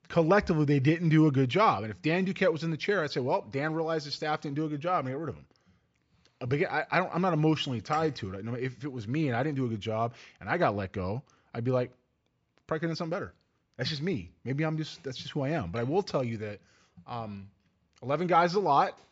Collectively, they didn't do a good job. And if Dan Duquette was in the chair, I'd say, well, Dan realized his staff didn't do a good job. Get rid of him. Be, I don't. I'm not emotionally tied to it. If it was me and I didn't do a good job and I got let go, I'd be like, probably could've something better that's just me maybe i'm just that's just who i am but i will tell you that um, 11 guys is a lot